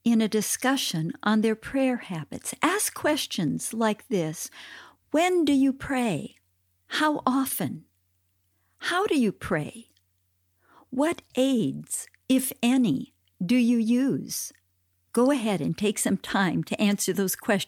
in a discussion on their prayer habits. Ask questions like this. When do you pray? How often? How do you pray? What aids, if any, do you use? Go ahead and take some time to answer those